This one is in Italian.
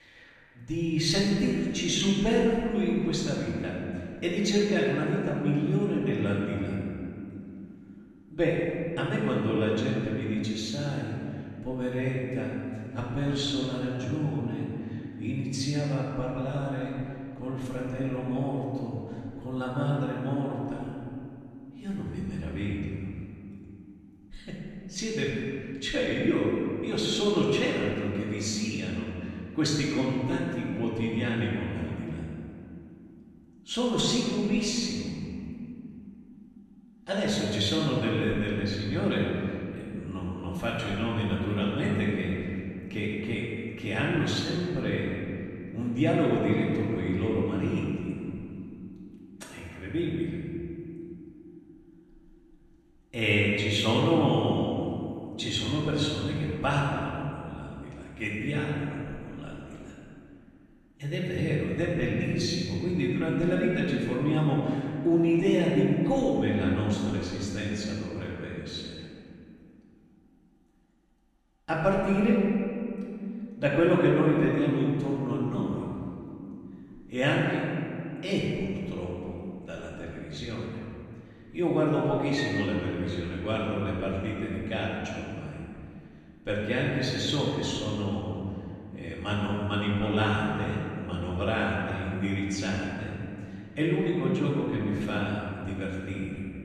di sentirci superflui in questa vita e di cercare una vita migliore nell'aldilà. Beh... A me, quando la gente mi dice, sai, poveretta, ha perso la ragione, iniziava a parlare col fratello morto, con la madre morta, io non mi meraviglio. Siete, sì, cioè, io, io sono certo che vi siano questi contatti quotidiani con l'aldilà. Sono sicurissimo. Adesso ci sono delle, delle signore, eh, non, non faccio i nomi naturalmente, che, che, che, che hanno sempre un dialogo diretto con i loro mariti. È incredibile. E ci sono, ci sono persone che parlano con l'aldilà, che dialogano con l'aldilà ed è vero ed è bellissimo quindi durante la vita ci formiamo un'idea di come la nostra esistenza dovrebbe essere a partire da quello che noi vediamo intorno a noi e anche e purtroppo dalla televisione io guardo pochissimo la televisione guardo le partite di calcio ormai perché anche se so che sono Mano- manipolate, manovrate, indirizzate, è l'unico gioco che mi fa divertire.